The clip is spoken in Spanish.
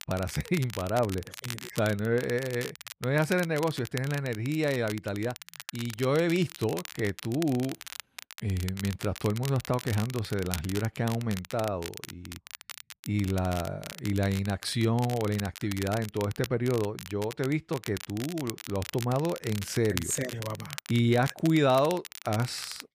Para ser imparable. O sea, no, eh, no es hacer el negocio, es tener la energía y la vitalidad. Y yo he visto que tú, eh, mientras todo el mundo ha estado quejándose de las libras que han aumentado y, y, la, y la inacción o la inactividad en todo este periodo, yo te he visto que tú lo has tomado en serio. En serio, papá. Y has cuidado, has,